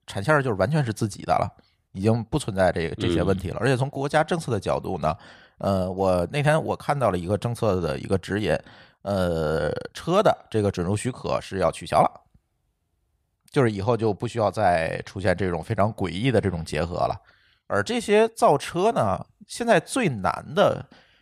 产线就是完全是自己的了，已经不存在这个这些问题了。而且从国家政策的角度呢，呃，我那天我看到了一个政策的一个指引，呃，车的这个准入许可是要取消了。就是以后就不需要再出现这种非常诡异的这种结合了，而这些造车呢，现在最难的